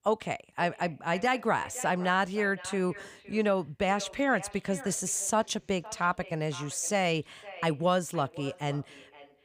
Okay, I, I, I digress. I'm not here to, you know bash parents because this is such a big topic. and as you say, I was lucky, and